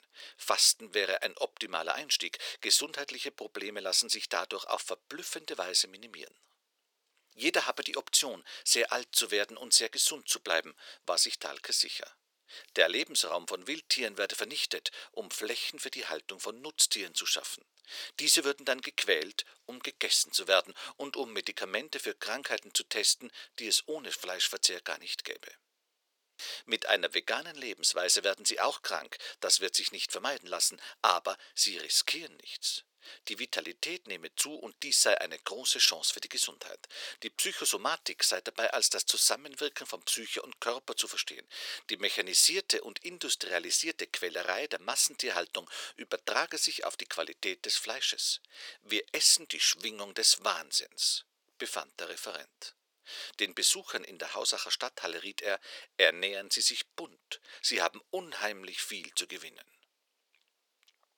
Fasten wäre ein optimaler Einstieg. Gesundheitliche Probleme lassen sich dadurch auf verblüffende Weise minimieren. Jeder habe die Option, sehr alt zu werden und sehr gesund zu bleiben, war sich Talke sicher. Der Lebensraum von Wildtieren werde vernichtet, um Flächen für die Haltung von Nutztieren zu schaffen. Diese würden dann gequält, um gegessen zu werden, und um Medikamente für Krankheiten zu testen, die es ohne Fleischverzehr gar nicht gäbe. Mit einer veganen Lebensweise werden sie auch krank, das wird sich nicht vermeiden lassen, aber sie riskieren nichts. Die Vitalität nehme zu, und dies sei eine große Chance für die Gesundheit. Die Psychosomatik sei dabei als das Zusammenwirken von Psyche und Körper zu verstehen. Die mechanisierte und industrialisierte Quälerei der Massentierhaltung übertrage sich auf die Qualität des Fleisches. Wir essen die Schwingung des Wahnsinns, befand der Referent. Den Besuchern in der Hausacher Stadthalle riet er Ernähren Sie sich bunt. Sie haben unheimlich viel zu gewinnen.